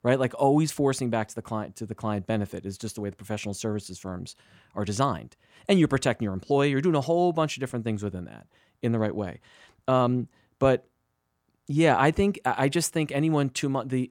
right like always forcing back to the client to the client benefit is just the way the professional services firms are designed and you're protecting your employee you're doing a whole bunch of different things within that in the right way um, but yeah i think i just think anyone too much the,